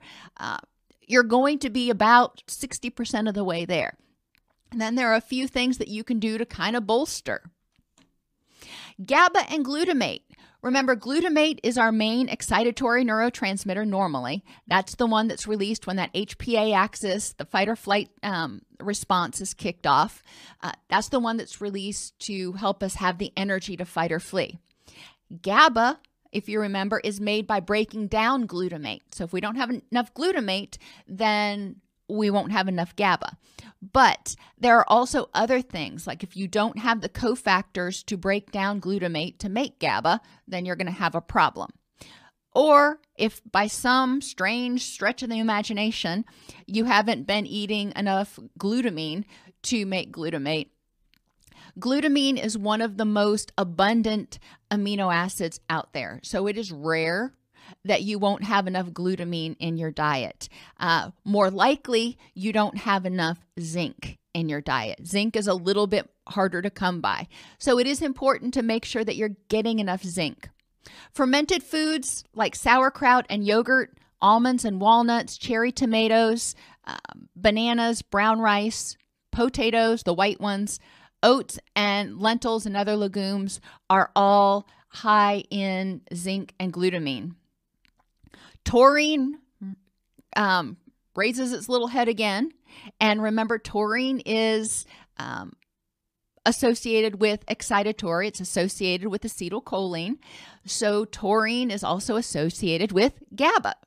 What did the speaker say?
uh, you're going to be about 60% of the way there. And then there are a few things that you can do to kind of bolster GABA and glutamate. Remember, glutamate is our main excitatory neurotransmitter normally. That's the one that's released when that HPA axis, the fight or flight um, response is kicked off. Uh, that's the one that's released to help us have the energy to fight or flee. GABA, if you remember, is made by breaking down glutamate. So if we don't have enough glutamate, then we won't have enough GABA. But there are also other things. Like if you don't have the cofactors to break down glutamate to make GABA, then you're going to have a problem. Or if by some strange stretch of the imagination, you haven't been eating enough glutamine to make glutamate. Glutamine is one of the most abundant amino acids out there. So it is rare. That you won't have enough glutamine in your diet. Uh, more likely, you don't have enough zinc in your diet. Zinc is a little bit harder to come by. So, it is important to make sure that you're getting enough zinc. Fermented foods like sauerkraut and yogurt, almonds and walnuts, cherry tomatoes, uh, bananas, brown rice, potatoes, the white ones, oats and lentils, and other legumes are all high in zinc and glutamine. Taurine um, raises its little head again, and remember, taurine is um, associated with excitatory. It's associated with acetylcholine, so taurine is also associated with GABA. Uh,